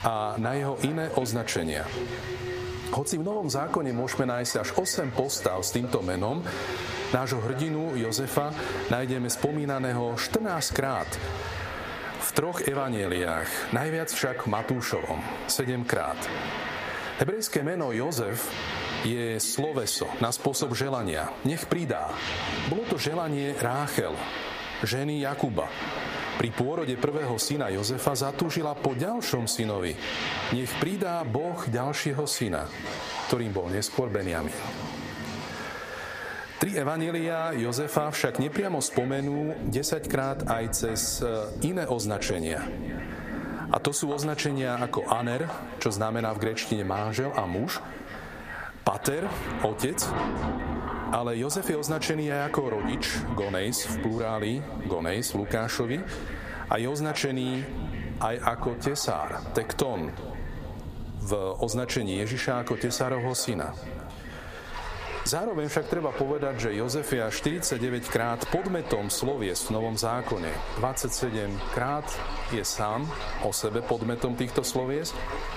a na jeho iné označenia. Hoci v Novom zákone môžeme nájsť až 8 postav s týmto menom, nášho hrdinu Jozefa nájdeme spomínaného 14 krát v troch evaneliách, najviac však v Matúšovom. 7 krát. Hebrejské meno Jozef je sloveso na spôsob želania. Nech pridá. Bolo to želanie Ráchel, ženy Jakuba. Pri pôrode prvého syna Jozefa zatúžila po ďalšom synovi. Nech pridá Boh ďalšieho syna, ktorým bol neskôr Benjamín. Tri evanília Jozefa však nepriamo spomenú krát aj cez iné označenia. A to sú označenia ako aner, čo znamená v grečtine manžel a muž, pater, otec, ale Jozef je označený aj ako rodič, Gonejs, v pluráli Gonejs, Lukášovi, a je označený aj ako tesár, tekton, v označení Ježiša ako tesárovho syna. Zároveň však treba povedať, že Jozef je 49 krát podmetom slovies v Novom zákone. 27 krát je sám o sebe podmetom týchto slovies,